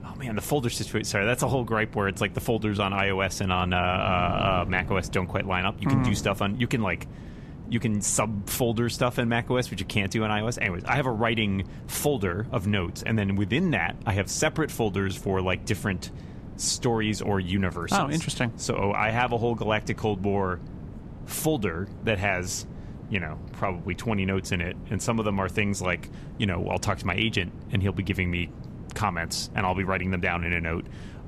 oh man the folder situation sorry that's a whole gripe where it's like the folders on ios and on uh, uh, uh mac os don't quite line up you can mm-hmm. do stuff on you can like you can subfolder stuff in macOS which you can't do in iOS. Anyways, I have a writing folder of notes and then within that, I have separate folders for like different stories or universes. Oh, interesting. So, I have a whole Galactic Cold War folder that has, you know, probably 20 notes in it and some of them are things like, you know, I'll talk to my agent and he'll be giving me comments and I'll be writing them down in a note